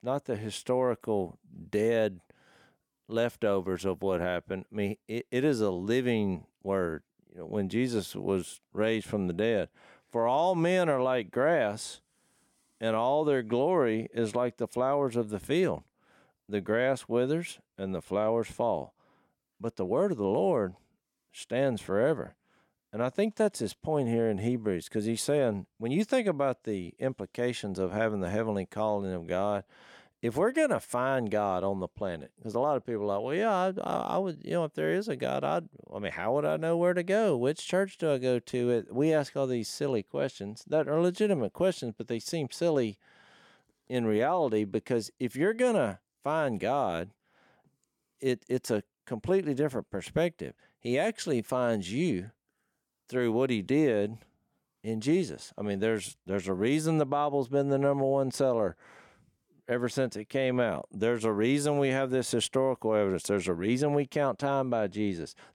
not the historical dead leftovers of what happened. I mean it, it is a living word, you know, when Jesus was raised from the dead. For all men are like grass and all their glory is like the flowers of the field. The grass withers and the flowers fall. But the word of the Lord stands forever. And I think that's his point here in Hebrews, because he's saying, when you think about the implications of having the heavenly calling of God, if we're going to find God on the planet, because a lot of people are like, well, yeah, I, I would, you know, if there is a God, I'd, I mean, how would I know where to go? Which church do I go to? We ask all these silly questions that are legitimate questions, but they seem silly in reality, because if you're going to find God, it, it's a completely different perspective. He actually finds you through what he did in Jesus. I mean there's there's a reason the Bible's been the number 1 seller ever since it came out. There's a reason we have this historical evidence. There's a reason we count time by Jesus.